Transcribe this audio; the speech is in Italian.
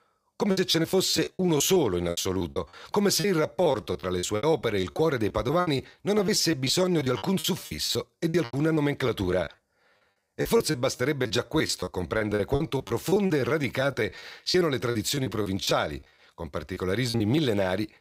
come se ce ne fosse uno solo in assoluto, come se il rapporto tra le sue opere e il cuore dei padovani non avesse bisogno di alcun suffisso e di alcuna nomenclatura. E forse basterebbe già questo a comprendere quanto profonde e radicate siano le tradizioni provinciali, con particolarismi millenari